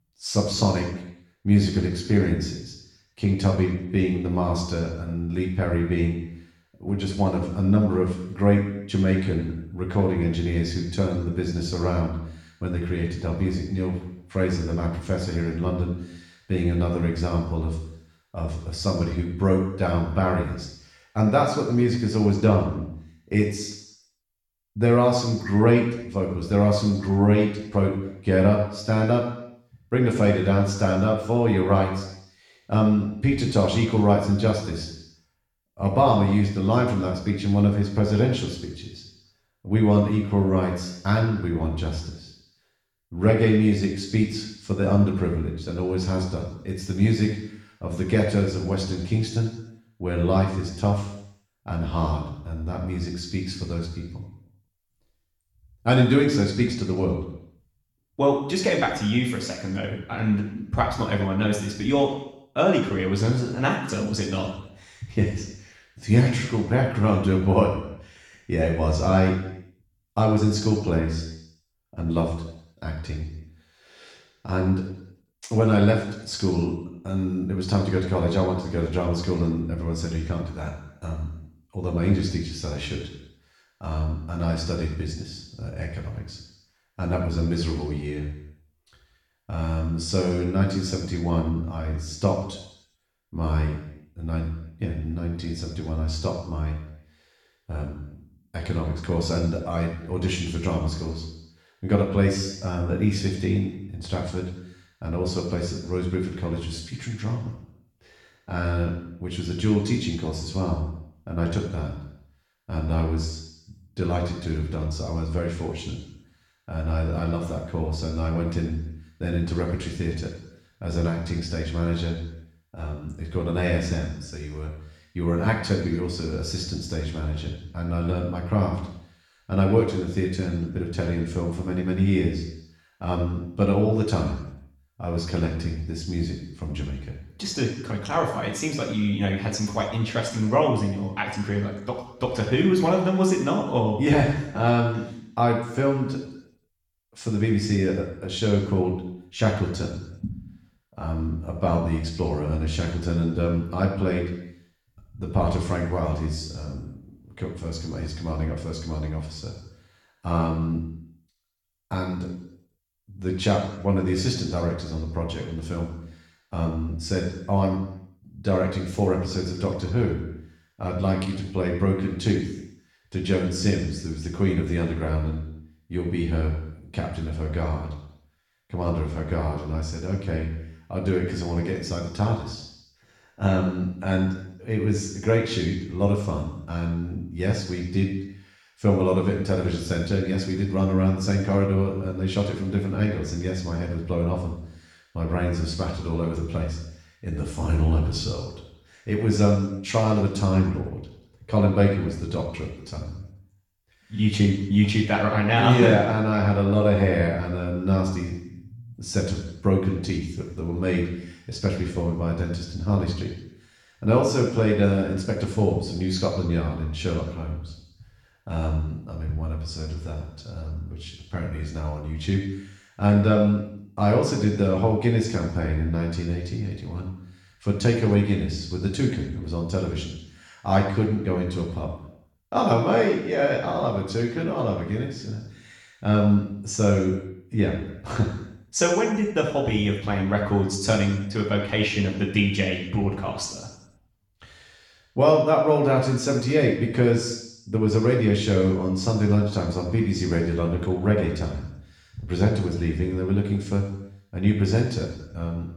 subsonic musical experiences. King Tubby being the master, and Lee Perry being, were just one of a number of great Jamaican recording engineers who turned the business around when they created dub music. Neil Fraser, the Mad Professor, here in London, being another example of, of of somebody who broke down barriers, and that's what the music has always done. It's there are some great vocals. There are some great. Pro- Get up, stand up, bring the fader down, stand up for your rights. Um, Peter Tosh, equal rights and justice. Obama used a line from that speech in one of his presidential speeches We want equal rights and we want justice. Reggae music speaks for the underprivileged and always has done. It's the music of the ghettos of Western Kingston where life is tough and hard, and that music speaks for those people. And in doing so, speaks to the world. Well, just getting back to you for a second, though, and perhaps not everyone knows this, but your early career was as an, an actor, was it not? yes, theatrical background, dear boy. Yeah, it was. I, I was in school plays, and loved acting. And when I left school and it was time to go to college, I wanted to go to drama school, and everyone said, "Oh, you can't do that." Um, although my English teacher said I should. Um, and I studied business uh, economics, and that was a miserable year. Um, so in nineteen seventy one, I stopped my nineteen seventy one I stopped my um, economics course, and I auditioned for drama schools. and got a place um, at East fifteen in Stratford, and also a place at Roseburyford College of Spetran Drama, uh, which was a dual teaching course as well. And I took that, and I was delighted to have done so i was very fortunate and i i love that course and i went in then into repertory theater as an acting stage manager um it's called an asm so you were you were an actor but you're also assistant stage manager and i learned my craft and i worked in the theater and a bit of telly and film for many many years um, but all the time i was collecting this music from jamaica just to kind of clarify, it seems like you, you know, you had some quite interesting roles in your acting career. Like Doc- Doctor Who was one of them, was it not? Or yeah, um, I'd filmed for the BBC a, a show called Shackleton um, about the explorer and a Shackleton, and um, I played the part of Frank Wild, his um, first, com- his commanding first commanding officer, um, and the chap, one of the assistant directors on the project on the film. Um, said oh i'm directing four episodes of doctor who i'd like you to play broken tooth to Joan sims who's the queen of the underground and you'll be her captain of her guard commander of her guard and i said okay i'll do it because i want to get inside the tardis um, and it was a great shoot a lot of fun and yes we did film a lot of it in television center and yes we did run around the same corridor and they shot it from different angles and yes my head was blown off and my brains are splattered all over the place in the final episode. It was um, Trial of a Time Lord. Colin Baker was the doctor at the time. YouTube, YouTube that right now. yeah, and I had a lot of hair and a nasty set of broken teeth that, that were made especially for me by a dentist in Harley Street. And I also played uh, Inspector Forbes of New Scotland Yard in Sherlock Holmes. Um, I'm in one episode of that, um, which apparently is now on YouTube. And. Um, I also did the whole Guinness campaign in 1980, 81, for takeaway Guinness with the toucan that was on television. I couldn't go into a pub. Hello, mate. Yeah, I'll have a toucan. I'll have a Guinness, you know. Um, so, yeah. so when did the hobby of playing records turning to a vocation of the DJ broadcaster? Well, that rolled out in 78 because there was a radio show on Sunday lunchtimes on BBC Radio London called Reggae Time. The presenter was leaving and they were looking for a new presenter. Um,